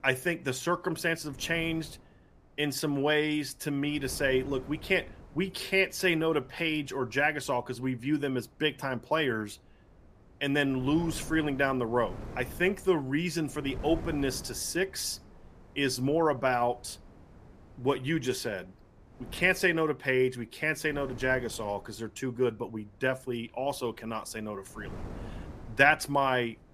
I think the circumstances have changed in some ways to me to say, look, we can't we can't say no to Page or Jagasol because we view them as big time players and then lose Freeling down the road. I think the reason for the openness to six is more about what you just said. We can't say no to Page. We can't say no to Jagasol because they're too good. But we definitely also cannot say no to Freeling. That's my